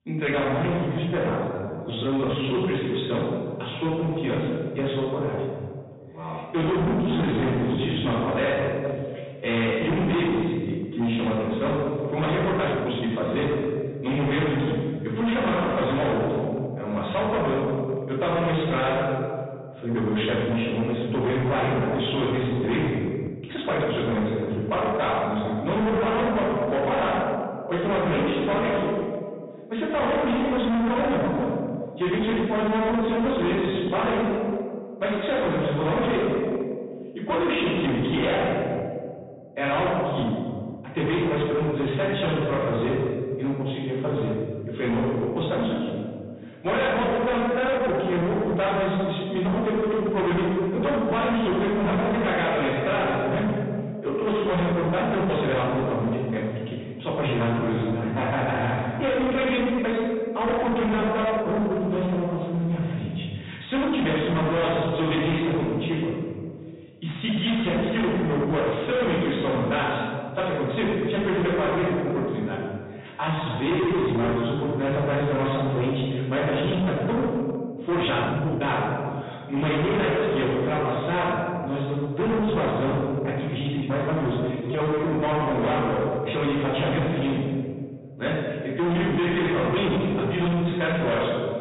e entregar mais do que o esperado, usando a sua percepção, a sua confiança e a sua coragem. Uau! Eu dou muitos exemplos disso na palestra. É, e um deles que me chama a atenção foi uma reportagem que eu consegui fazer no momento que eu fui chamado para fazer uma outra, era um assalto a banco. Eu estava numa estrada, eu falei: Meu, meu chefe me chamou, mas eu estou vendo 40 pessoas nesse trevo. O que é essas 40 pessoas estão olhando nesse trevo? Eu falei: Para o carro, o meu chefe Não, não vou parar, não pode. Eu falei: Pode parar, pode ter uma grande história aqui. Mas você está louco, a gente tem que fazer uma calma, cara. De repente isso aqui pode não acontecer duas vezes, para aí. Mas o que você vai fazer? Eu falei: Vou dar um jeito. E quando eu chequei o que era, era algo que a TV estava esperando 17 anos para fazer e não conseguia fazer. Eu falei: "Não, nope, eu vou postar nisso aqui." a volta, cara, ah, espera um pouquinho, eu vou voltar, mas me dá um tempo que eu tô com um probleminha. Então vai no seu tempo, não vai fazer cagada na estrada correndo. Eu trouxe uma reportagem que eu não posso revelar totalmente o tema aqui, que só para gerar curiosidade. e aí eu entreguei, mas a oportunidade, tava, a oportunidade estava passando na minha frente. Se eu não tivesse uma dose de desobediência produtiva, e seguisse aquilo que o meu coração e minha intuição mandasse, sabe o que tinha acontecido? Eu tinha perdido aquela grande oportunidade. Às vezes, Marcos, as oportunidades aparecem na nossa frente, mas a gente está tão forjado e moldado numa hierarquia ultrapassada que nós não damos vazão para aquilo que a gente tem de mais valioso, que é o que o mal Gladwell chama de fatiamento fino. Né? ele tem um livro dele que ele fala, blink, a vida num piscar de olhos, o